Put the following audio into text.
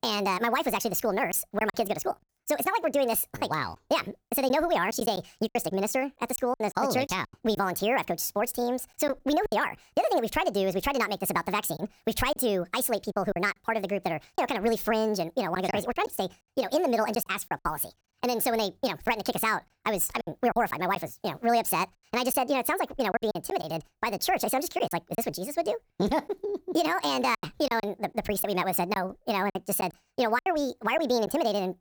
And uh, my wife was actually the school nurse where my kids go to school. So it's not like we're doing this like. Wow. Yeah. So they know who we are. She's a Eucharistic minister at the school and Holy the church. Cow. We volunteer. I've coached sports teams. So we know who they are. The other thing that we've tried to do is we've tried to not make this about the vaccine. We've tried to isolate people who are not part of the group that are, you know, kind of really fringe and, you know, want to go sure. crazy. We're trying to stay, you know, in the middle and just ask for a policy. And then so when they, you know, threaten to kick us out, I was I mean, we were horrified. My wife was, you know, really upset. And I just said, you know, it sounds like you know we're being intimidated by the church. I said, I'm just curious. Like, is this what Jesus would do? you know, and uh, you know, and the the priest that we met with said, no, you know. And I just said, you know, why are we why are we being intimidated and